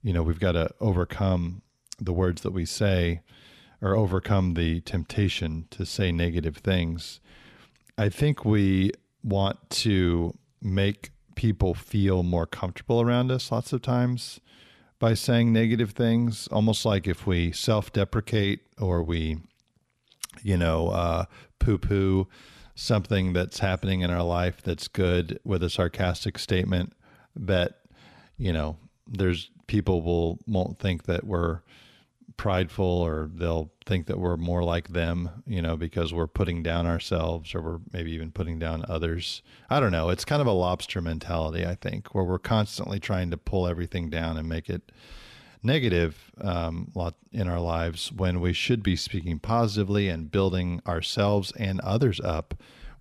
you know, we've got to overcome the words that we say, or overcome the temptation to say negative things. I think we want to make people feel more comfortable around us. Lots of times, by saying negative things, almost like if we self-deprecate or we, you know, uh, poo-poo something that's happening in our life that's good with a sarcastic statement. That you know, there's people will won't think that we're prideful or they'll think that we're more like them, you know, because we're putting down ourselves or we're maybe even putting down others. I don't know. It's kind of a lobster mentality, I think, where we're constantly trying to pull everything down and make it negative lot um, in our lives when we should be speaking positively and building ourselves and others up